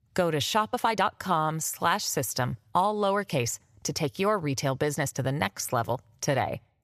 go to shopify.com slash system all lowercase to take your retail business to the next level today